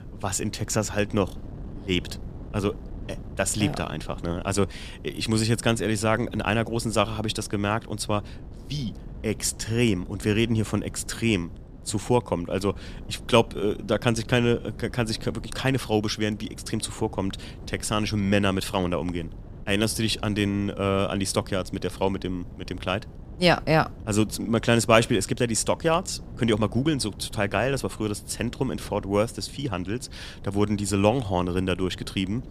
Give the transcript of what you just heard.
was in Texas halt noch lebt. Also äh, das lebt da ja. einfach. Ne? Also ich muss ich jetzt ganz ehrlich sagen, in einer großen Sache habe ich das gemerkt und zwar wie extrem. Und wir reden hier von extrem. Zuvorkommt. Also, ich glaube, da kann sich, keine, kann sich wirklich keine Frau beschweren, wie extrem zuvorkommt, texanische Männer mit Frauen da umgehen. Erinnerst du dich an, den, äh, an die Stockyards mit der Frau mit dem, mit dem Kleid? Ja, ja. Also, mal ein kleines Beispiel: Es gibt ja die Stockyards, könnt ihr auch mal googeln, so total geil. Das war früher das Zentrum in Fort Worth des Viehhandels. Da wurden diese Longhorn-Rinder durchgetrieben